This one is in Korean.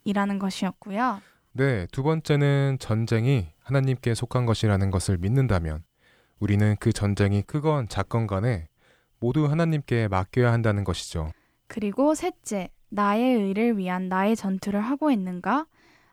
것이었고요. 네, 두 번째는 전쟁이 하나님께 속한 것이라는 것을 믿는다면. 우리는 그 전쟁이 크건 작건 간에 모두 하나님께 맡겨야 한다는 것이죠. 그리고 셋째, 나의 의를 위한 나의 전투를 하고 있는가,